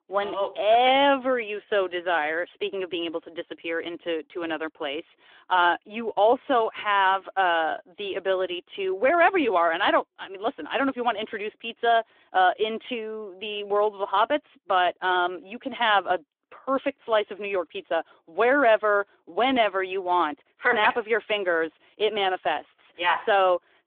whenever oh, okay. you so desire. Speaking of being able to disappear into to another place, uh, you also have uh, the ability to wherever you are. And I don't—I mean, listen, I don't know if you want to introduce pizza uh, into the world of the Hobbits, but um, you can have a perfect slice of new york pizza wherever whenever you want perfect. snap of your fingers it manifests yes so